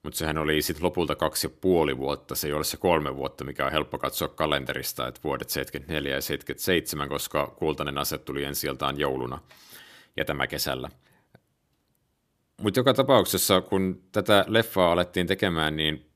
mutta sehän oli sitten lopulta kaksi ja puoli vuotta, se ei ole se kolme vuotta, mikä on helppo katsoa kalenterista, että vuodet 74 ja 77, koska kultainen aset tuli ensieltään jouluna ja tämä kesällä. Mutta joka tapauksessa, kun tätä leffaa alettiin tekemään, niin